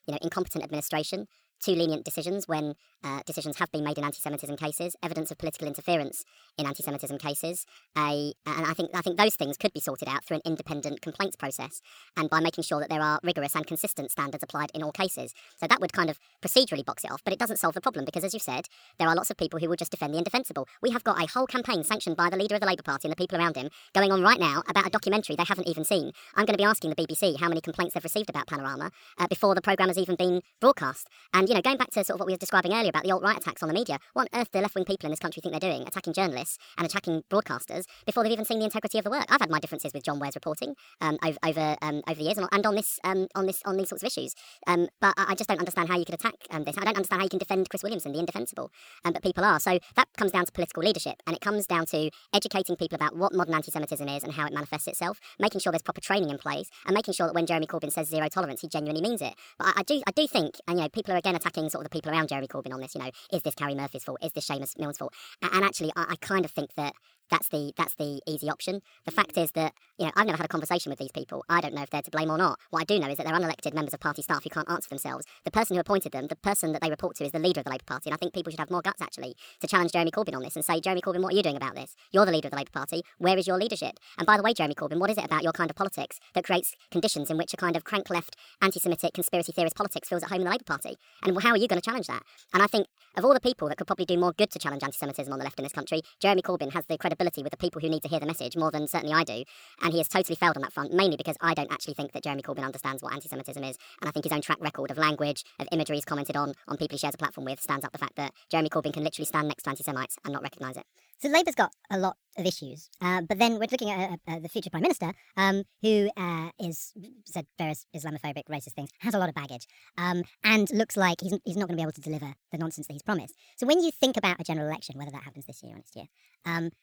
you know, incompetent administration, too lenient decisions when uh, decisions have been made in anti-semitism cases, evidence of political interference in anti-Semitism cases a and i think i think those things could be sorted out through an independent complaints process and by making sure that there are rigorous and consistent standards applied in all cases so that would kind of procedurally box it off but it doesn't solve the problem because as you've said there are lots of people who will just defend the indefensible. We have got a whole campaign sanctioned by the leader of the Labour Party and the people around him going on right now about a documentary they haven't even seen. I'm going to be asking the BBC how many complaints they've received about Panorama uh, before the programme has even been broadcast. And you know, going back to sort of what we were describing earlier about the alt right attacks on the media, what on earth do left wing people in this country think they 're doing attacking journalists and attacking broadcasters before they 've even seen the integrity of the work i 've had my differences with john ware 's reporting um, over, over, um, over the years and on this, um, on this on these sorts of issues um, but i, I just don 't understand how you could attack um, this i don 't understand how you can defend Chris Williamson, the indefensible. Um, but people are. So that comes down to political leadership and it comes down to educating people about what modern anti-Semitism is and how it manifests itself, making sure there's proper training in place and making sure that when Jeremy Corbyn says zero tolerance, he genuinely means it. But I, I do I do think and, you know, people are again attacking sort of the people around Jeremy Corbyn on this, you know, is this Carrie Murphy's fault? Is this Seamus Milne's fault? And, and actually, I, I kind of think that that's the that's the easy option the fact is that, you know, i've never had a conversation with these people. i don't know if they're to blame or not. what i do know is that they're unelected members of party staff who can't answer themselves. the person who appointed them, the person that they report to is the leader of the labour party. and i think people should have more guts, actually, to challenge jeremy corbyn on this and say, jeremy corbyn, what are you doing about this? you're the leader of the labour party. where is your leadership? and by the way, jeremy corbyn, what is it about your kind of politics that creates conditions in which a kind of crank left, Anti Semitic conspiracy theorist politics feels at home in the Labour Party? And how are you going to challenge that? And I think of all the people that could probably do more good to challenge anti Semitism on the left in this country, Jeremy Corbyn has the credibility with the people who need to hear the message more than certainly I do. And he has totally failed on that front, mainly because I don't actually think that Jeremy Corbyn understands what anti Semitism is. And I think his own track record of language, of imagery he's commented on, on people he shares a platform with, stands up the fact that Jeremy Corbyn can literally stand next to anti Semites and not recognise it. So Labour's got a lot of issues. Uh, but then we're looking at uh, uh, the future Prime Minister. Um, who uh, is, said various islamophobic racist things has a lot of baggage um, and looks like he's, he's not going to be able to deliver the nonsense that he's promised. so when you think about a general election, whether that happens this year or next year, um,